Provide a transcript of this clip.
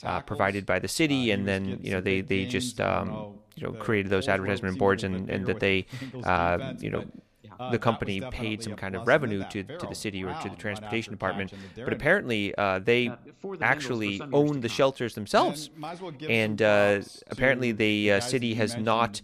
provided by the city. And then, you know, they, they just, um, you know, created those advertisement boards and, and that they, uh, you know, the company paid some kind of revenue to to the city or to the transportation department, but apparently, uh, they actually own the shelters themselves. And, uh, apparently the uh, city has not